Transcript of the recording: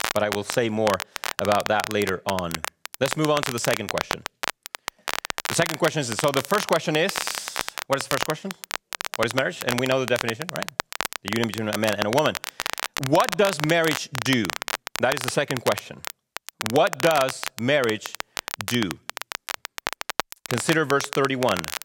But I will say more about that later on. Let's move on to the second question. The second question is this. so, the first question is what is the first question? What is marriage? And we know the definition, right? The union between a man and a woman. What does marriage do? That is the second question. What does marriage do? Consider verse 31